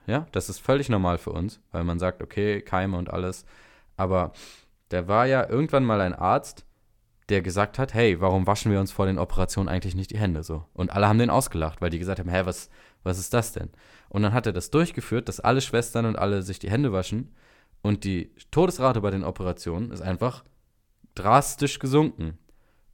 Ja? Das ist völlig normal für uns, weil man sagt, okay, Keime und alles. Aber da war ja irgendwann mal ein Arzt, der gesagt hat: hey, warum waschen wir uns vor den Operationen eigentlich nicht die Hände so? Und alle haben den ausgelacht, weil die gesagt haben: hey, was, was ist das denn? Und dann hat er das durchgeführt, dass alle Schwestern und alle sich die Hände waschen. Und die Todesrate bei den Operationen ist einfach drastisch gesunken